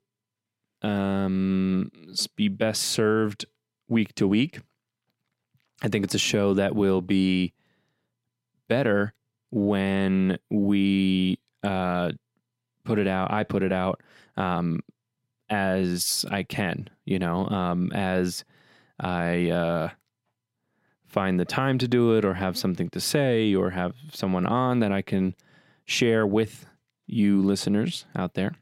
um, be best served week to week. I think it's a show that will be better when we uh, put it out, I put it out um, as I can, you know, um, as. I uh find the time to do it or have something to say or have someone on that I can share with you listeners out there